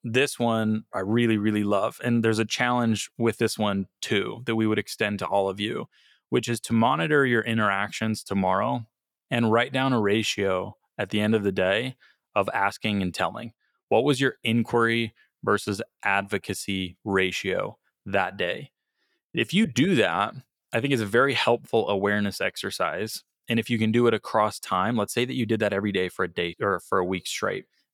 this one I really, really love. And there's a challenge with this one too that we would extend to all of you, which is to monitor your interactions tomorrow and write down a ratio at the end of the day of asking and telling. What was your inquiry versus advocacy ratio that day? If you do that, I think it's a very helpful awareness exercise. And if you can do it across time, let's say that you did that every day for a day or for a week straight,